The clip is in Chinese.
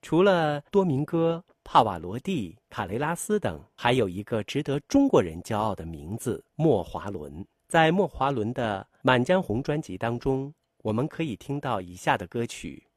除了多明戈、帕瓦罗蒂、卡雷拉斯等，还有一个值得中国人骄傲的名字——莫华伦。在莫华伦的《满江红》专辑当中，我们可以听到以下的歌曲：